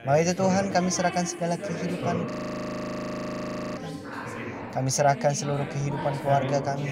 Maka itu, Tuhan, kami serahkan segala kehidupan kami Tuhan. Kami serahkan seluruh kehidupan keluarga kami